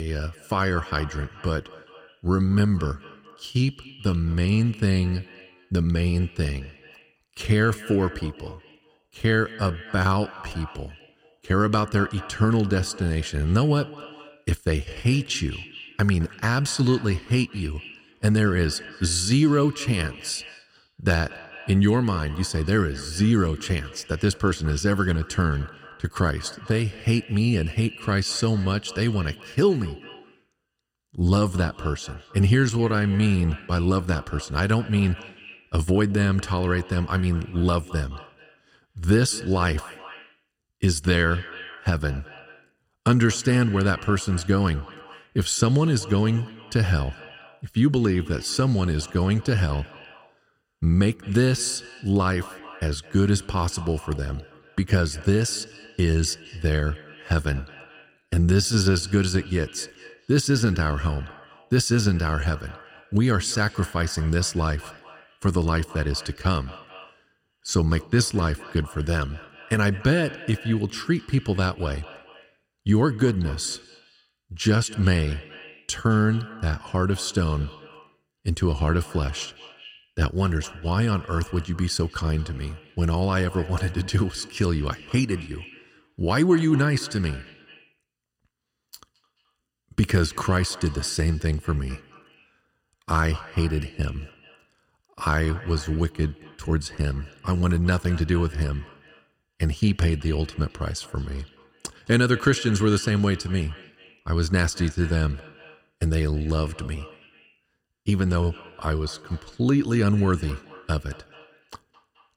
fire hydrant but remember Keep the main thing, the main thing. Care for people, care about people, care about their eternal destination. And know what? If they hate you, I mean, absolutely hate you, and there is zero chance that in your mind, you say, There is zero chance that this person is ever going to turn to Christ. They hate me and hate Christ so much, they want to kill me. Love that person. And here's what I mean by love that person. I don't mean avoid them, tolerate them. I mean love them. This life is their heaven. Understand where that person's going. If someone is going to hell, if you believe that someone is going to hell, make this life as good as possible for them because this is their heaven. And this is as good as it gets. This isn't our home. This isn't our heaven. We are sacrificing this life for the life that is to come. So make this life good for them. And I bet if you will treat people that way, your goodness just may turn that heart of stone into a heart of flesh that wonders why on earth would you be so kind to me when all I ever wanted to do was kill you? I hated you. Why were you nice to me? Because Christ did the same thing for me. I hated him. I was wicked towards him. I wanted nothing to do with him. And he paid the ultimate price for me. And other Christians were the same way to me. I was nasty to them and they loved me, even though I was completely unworthy of it.